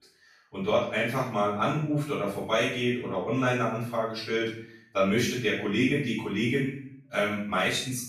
und dort einfach mal anruft oder vorbeigeht oder online eine Anfrage stellt, dann möchte der Kollegin, die Kollegin, ähm, meistens